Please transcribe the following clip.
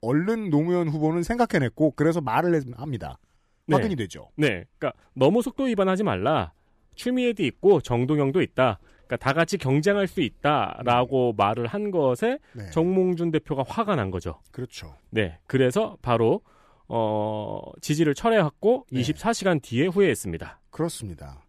얼른 노무현 후보는 생각해냈고 그래서 말을 합니다. 확인이 네. 네. 그니까, 러 너무 속도 위반하지 말라. 취미애도 있고, 정동영도 있다. 그니까, 러다 같이 경쟁할 수 있다. 라고 네. 말을 한 것에, 네. 정몽준 대표가 화가 난 거죠. 그렇죠. 네. 그래서, 바로, 어, 지지를 철회하고, 네. 24시간 뒤에 후회했습니다. 그렇습니다.